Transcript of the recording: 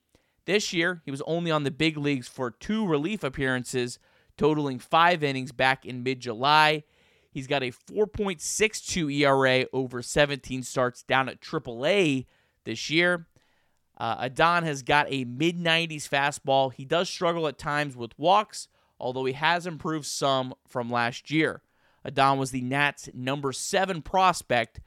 this year, he was only on the big leagues for two relief appearances, totaling five innings back in mid July. He's got a 4.62 ERA over 17 starts down at AAA this year. Uh, Adon has got a mid 90s fastball. He does struggle at times with walks, although he has improved some from last year. Adon was the Nats' number seven prospect